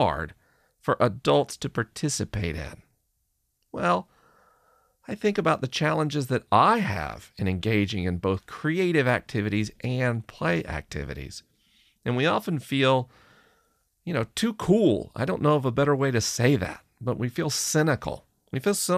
For adults to participate in? Well, I think about the challenges that I have in engaging in both creative activities and play activities. And we often feel, you know, too cool. I don't know of a better way to say that, but we feel cynical. We feel